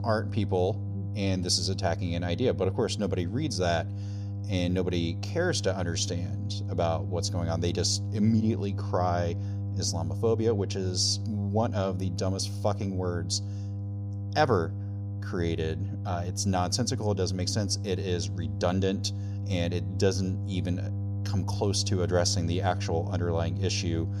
aren't people and this is attacking an idea but of course nobody reads that and nobody cares to understand about what's going on. They just immediately cry Islamophobia, which is one of the dumbest fucking words ever created. Uh, it's nonsensical. It doesn't make sense. It is redundant, and it doesn't even come close to addressing the actual underlying issue